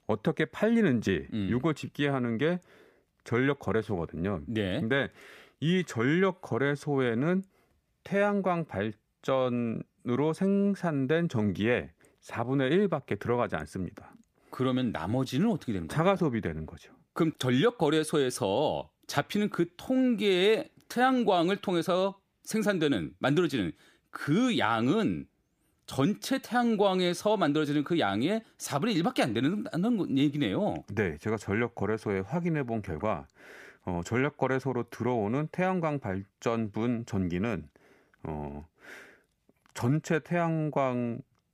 어떻게 팔리는지 음. 이거 집계하는 게 전력 거래소거든요. 네. 근데 이 전력 거래소에는 태양광 발전으로 생산된 전기에 사분의 일밖에 들어가지 않습니다. 그러면 나머지는 어떻게 됩니까? 자가 소비되는 거죠. 그럼 전력 거래소에서 잡히는 그 통계의 태양광을 통해서 생산되는 만들어지는 그 양은 전체 태양광에서 만들어지는 그 양의 사분의 일밖에 안 되는다는 되는 얘기네요. 네, 제가 전력 거래소에 확인해 본 결과. 어 전략 거래소로 들어오는 태양광 발전분 전기는 어 전체 태양광